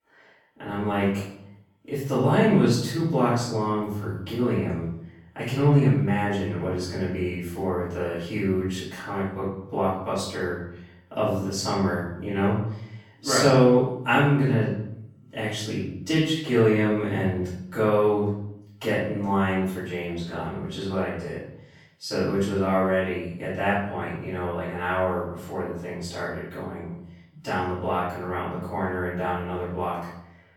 And I'm like, if the line was two blocks long for Gilliam, I can only imagine what it's going to be for the huge comic book blockbuster of the summer, you know? Right. So, I'm going to actually ditch Gilliam and go get in line for James Gunn, which is what I did. So, which was already at that point, you know, like an hour before the thing started going down the block and around the corner and down another block.